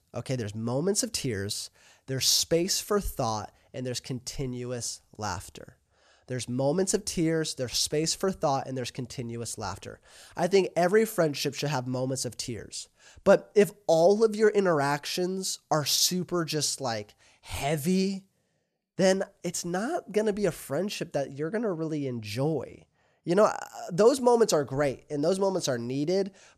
Okay, there's moments of tears. There's space for thought and there's continuous laughter. There's moments of tears. There's space for thought and there's continuous laughter. I think every friendship should have moments of tears. But if all of your interactions are super, just like heavy. Then it's not gonna be a friendship that you're gonna really enjoy. You know, those moments are great and those moments are needed,